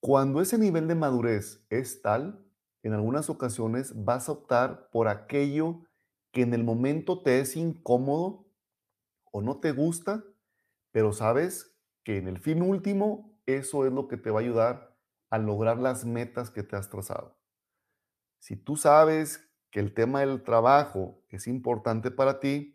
Cuando ese nivel de madurez es tal, en algunas ocasiones vas a optar por aquello que en el momento te es incómodo o no te gusta, pero sabes que en el fin último eso es lo que te va a ayudar a lograr las metas que te has trazado. Si tú sabes que que el tema del trabajo es importante para ti,